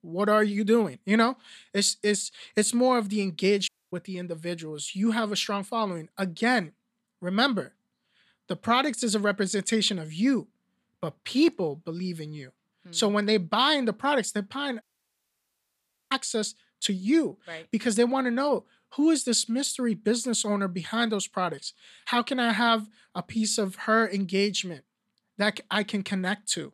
what are you doing you know it's it's it's more of the engagement with the individuals you have a strong following again remember the products is a representation of you but people believe in you mm-hmm. so when they buy in the products they're buying, access to you right. because they want to know who is this mystery business owner behind those products? How can I have a piece of her engagement that I can connect to